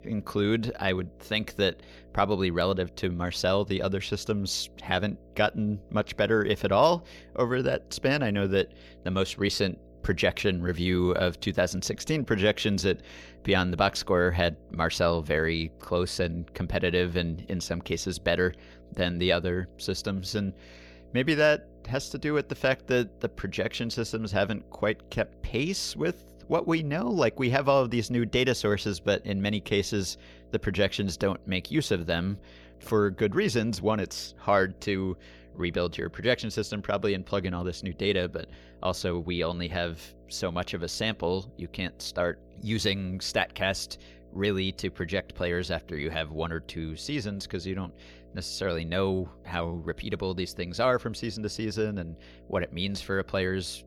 include. I would think that probably relative to Marcel, the other systems haven't gotten much better, if at all, over that span. I know that the most recent projection review of 2016 projections at beyond the box score had Marcel very close and competitive and in some cases better than the other systems and Maybe that has to do with the fact that the projection systems haven't quite kept pace with what we know. Like, we have all of these new data sources, but in many cases, the projections don't make use of them for good reasons. One, it's hard to rebuild your projection system, probably, and plug in all this new data. But also, we only have so much of a sample, you can't start using StatCast. Really, to project players after you have one or two seasons because you don't necessarily know how repeatable these things are from season to season and what it means for a player's